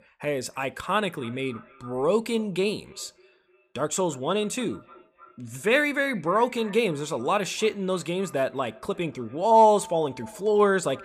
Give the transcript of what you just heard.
has iconically made broken games. Dark Souls 1 and 2, very, very broken games. There's a lot of shit in those games that like clipping through walls, falling through floors, like